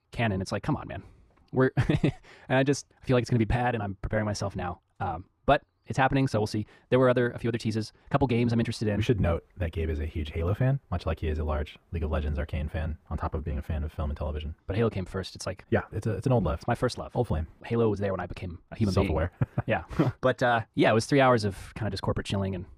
canon it's like come on man we're and i just i feel like it's going to be bad and i'm preparing myself now um but it's happening so we'll see there were other a few other teases a couple games i'm interested in we should note that gabe is a huge halo fan much like he is a large league of legends arcane fan on top of being a fan of film and television but Halo came first. It's like, yeah, it's a it's an old love. It's my first love, old flame. Halo was there when I became a human Self-aware. being. self aware. Yeah, but uh, yeah, it was three hours of kind of just corporate chilling, and